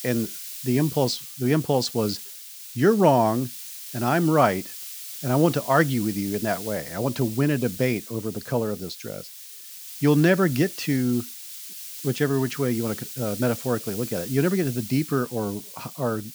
and the impulse the impulse was you're wrong and i'm right and i want to argue with you in that way i want to win a debate over the color of this dress you'll never get to whichever which way you want to uh, metaphorically look at it you'll never get to the deeper or or